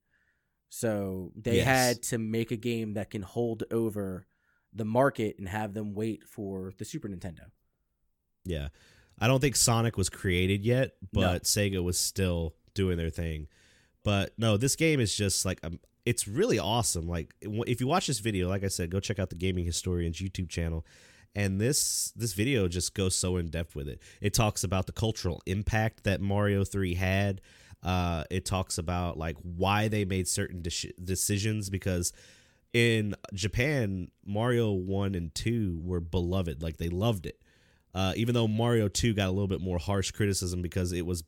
So, they yes. had to make a game that can hold over the market and have them wait for the Super Nintendo. Yeah. I don't think Sonic was created yet, but no. Sega was still doing their thing. But no, this game is just like it's really awesome. Like if you watch this video, like I said, go check out the gaming historians YouTube channel and this this video just goes so in depth with it. It talks about the cultural impact that Mario 3 had. Uh it talks about like why they made certain de- decisions because in Japan Mario 1 and 2 were beloved. Like they loved it. Uh, even though Mario 2 got a little bit more harsh criticism because it was